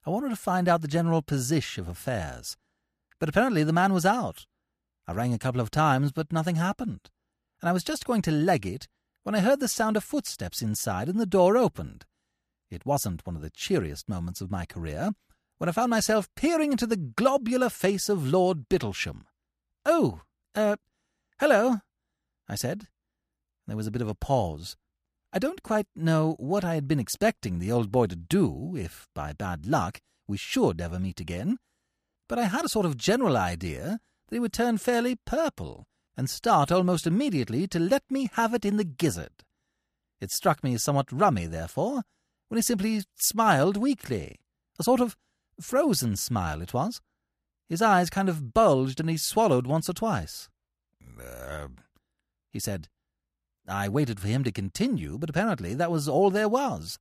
I wanted to find out the general position of affairs, but apparently the man was out. I rang a couple of times, but nothing happened, and I was just going to leg it when I heard the sound of footsteps inside and the door opened. It wasn't one of the cheeriest moments of my career when I found myself peering into the globular face of Lord Bittlesham. Oh, er, uh, hello, I said. There was a bit of a pause. I don't quite know what I had been expecting the old boy to do if, by bad luck, we should ever meet again, but I had a sort of general idea that he would turn fairly purple and start almost immediately to let me have it in the gizzard. It struck me as somewhat rummy, therefore. When he simply smiled weakly. A sort of frozen smile, it was. His eyes kind of bulged and he swallowed once or twice. Uh, he said. I waited for him to continue, but apparently that was all there was.